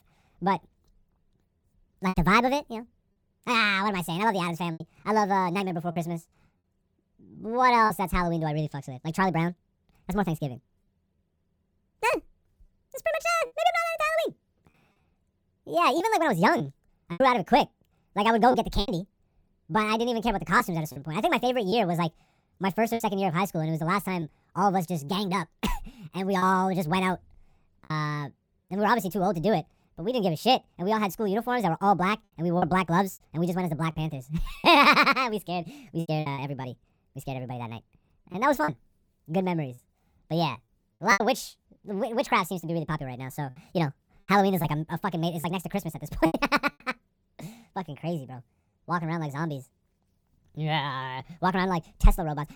But like the vibe of it, you know? Ah, what am I saying? I love the Adams family. I love uh, Nightmare Before Christmas. What else that's Halloween do I really fuck with? Like Charlie Brown. That's more Thanksgiving. Nah, that's pretty much. Uh, maybe I'm not that into Halloween. Yeah, even like when I was young, I grew out of it quick. Like I would go get the candy, but I didn't even care about the costumes at a certain point. I think my favorite year was like my first or second year of high school, and it was the last time all of us just ganged up, and we all just went out. Uh. Then we were obviously too old to do it, but we didn't give a shit. And we all had school uniforms that were all black and we wore black gloves and we just went as the Black Panthers. we scared we scared uh, everybody. We scared everybody that night. And that was fun. Good memories. But yeah. A lot of witch w- witchcraft seems to be really popular right now. So, you know, Halloween is like a, a fucking mate. It's like next to Christmas at this point. Fucking crazy, bro! Walking around like zombies. Yeah, walking around like Tesla robots.